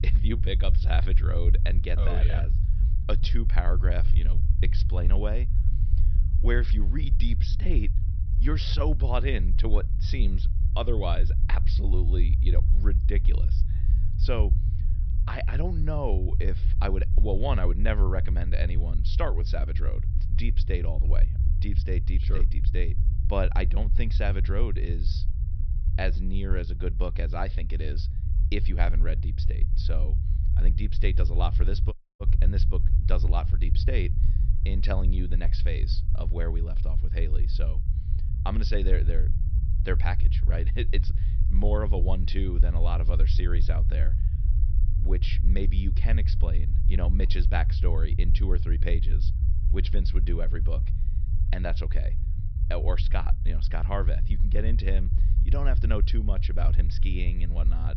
if you pick up Savage Road and get that oh, yeah. as a two paragraph, you know, explain away. Where if you read Deep State, you're so bought in to what seems otherwise absolutely, you know, ridiculous. So, I I don't know if I would well one, I would never recommend anyone start with Savage Road. It's Deep State all the way. Deep State, Deep sure. State, Deep State. But I don't think Savage Road is as near as a good book as I think it is if you haven't read Deep State. So, I think Deep State does a lot for this book and this book does a lot for Deep State in telling you the next phase of where we left off with Haley. So, I'm going to say they're their package, right? It's more of a one two than a lot of other series out there, which maybe you can explain, you know, Mitch's backstory in two or three pages, which Vince would do every book, and that's okay. Or Scott, you know, Scott Harvath, you can get into him. You don't have to know too much about him skiing and